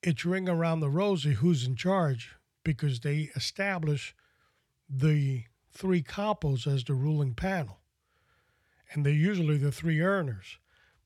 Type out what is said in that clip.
it's ring around the rosy who's in charge because they establish the three couples as the ruling panel and they're usually the three earners